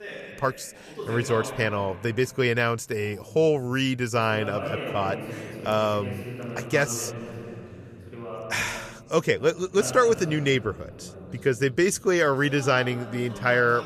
Parks and Resorts panel. They basically announced a whole redesign of Epcot. Um, I guess okay. Let, let's start with the new neighborhoods because they basically are redesigning the entire